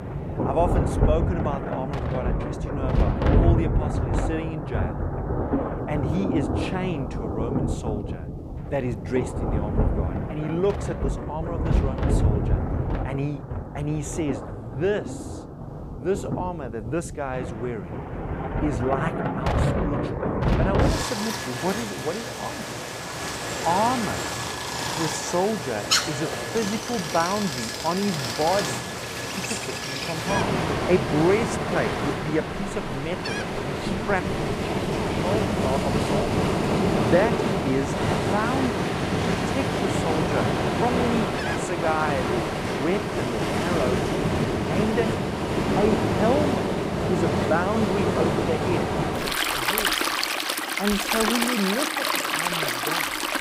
i've often spoken about the armor of god i trust you know about it paul the apostle is sitting in jail and he is chained to a roman soldier that is dressed in the armor of god and he looks at this armor of this roman soldier and he and he says this this armor that this guy is wearing is like our spiritual armor but i want to submit to you what is what is armor armor to a soldier is a physical boundary on his body to protect him from harm, a breastplate would be a piece of metal that would be strapped to the chest of a, shoulder, of a soldier. That is a boundary to protect the soldier from any assegai or weapon or arrow aimed at him. A helmet is a boundary over the head to protect the head. And so when we look at the armor of God,